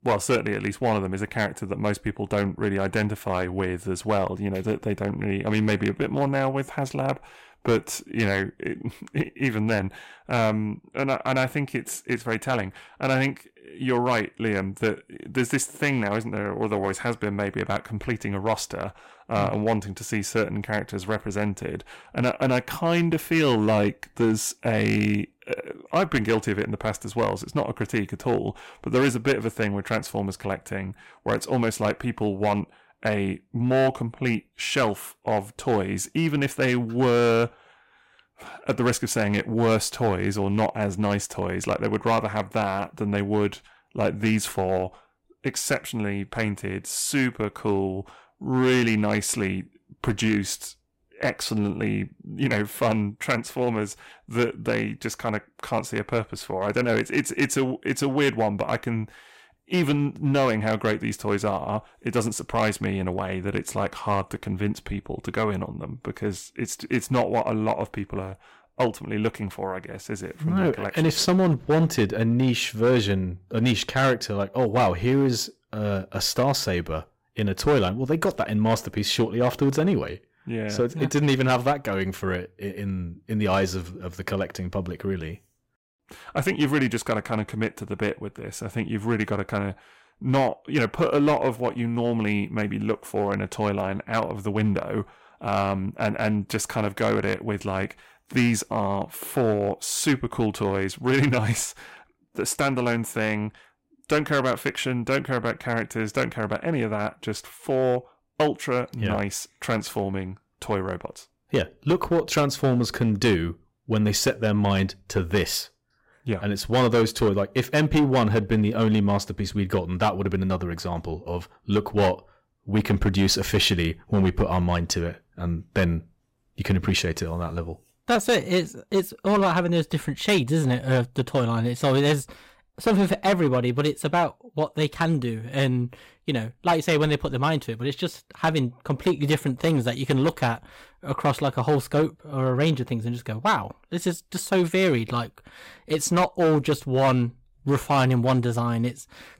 well, certainly at least one of them is a character that most people don't really identify with as well. You know, that they don't really, I mean, maybe a bit more now with Haslab, but you know, it, even then. Um, and I, and I think it's, it's very telling. And I think you're right, Liam, that there's this thing now, isn't there? Or there always has been maybe about completing a roster, uh, and wanting to see certain characters represented. And I, and I kind of feel like there's a, I've been guilty of it in the past as well, so it's not a critique at all. But there is a bit of a thing with Transformers collecting where it's almost like people want a more complete shelf of toys, even if they were, at the risk of saying it, worse toys or not as nice toys. Like they would rather have that than they would, like these four exceptionally painted, super cool, really nicely produced. Excellently, you know, fun Transformers that they just kind of can't see a purpose for. I don't know; it's it's it's a it's a weird one, but I can even knowing how great these toys are, it doesn't surprise me in a way that it's like hard to convince people to go in on them because it's it's not what a lot of people are ultimately looking for. I guess is it? From no. their collection and if someone wanted a niche version, a niche character, like oh wow, here is a, a Star Saber in a toy line. Well, they got that in Masterpiece shortly afterwards, anyway. Yeah. So it, yeah. it didn't even have that going for it in in the eyes of, of the collecting public, really. I think you've really just got to kind of commit to the bit with this. I think you've really got to kind of not, you know, put a lot of what you normally maybe look for in a toy line out of the window, um, and and just kind of go at it with like these are four super cool toys, really nice, the standalone thing. Don't care about fiction. Don't care about characters. Don't care about any of that. Just four ultra yeah. nice transforming toy robots yeah look what transformers can do when they set their mind to this yeah and it's one of those toys like if mp1 had been the only masterpiece we'd gotten that would have been another example of look what we can produce officially when we put our mind to it and then you can appreciate it on that level that's it it's it's all about having those different shades isn't it of the toy line it's always there's something for everybody but it's about what they can do and you know, like you say, when they put their mind to it, but it's just having completely different things that you can look at across like a whole scope or a range of things and just go, Wow, this is just so varied. Like it's not all just one refining one design. It's